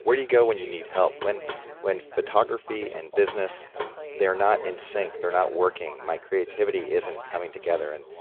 where do you go when you need help when, when photography and business, they're not in sync, they're not working. my creativity isn't coming together. and